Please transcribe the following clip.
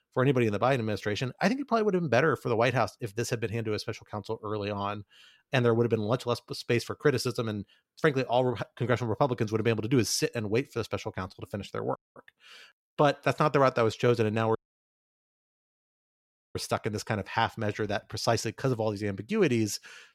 for anybody in the Biden administration. I think it probably would have been better for the White House if this had been handed to a special counsel early on and there would have been much less space for criticism and frankly all re- congressional republicans would have been able to do is sit and wait for the special counsel to finish their work but that's not the route that was chosen and now we're stuck in this kind of half measure that precisely because of all these ambiguities